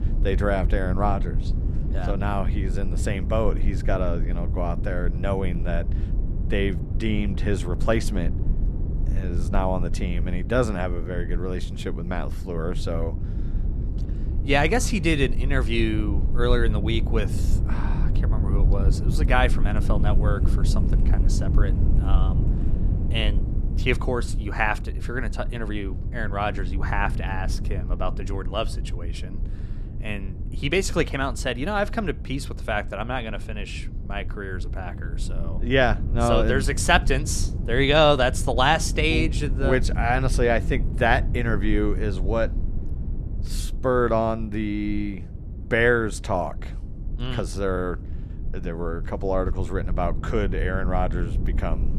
They draft Aaron Rodgers, yeah. so now he's in the same boat. He's got to, you know, go out there knowing that they've deemed his replacement is now on the team, and he doesn't have a very good relationship with Matt Lafleur, so. Yeah, I guess he did an interview earlier in the week with uh, I can't remember who it was. It was a guy from NFL Network for something kind of separate. Um, and he, of course, you have to if you're going to interview Aaron Rodgers, you have to ask him about the Jordan Love situation. And he basically came out and said, "You know, I've come to peace with the fact that I'm not going to finish my career as a Packer." So yeah, no, so and- there's acceptance. There you go. That's the last stage he, of the. Which honestly, I think that interview is what. Spurred on the Bears talk because mm. there, there were a couple articles written about could Aaron Rodgers become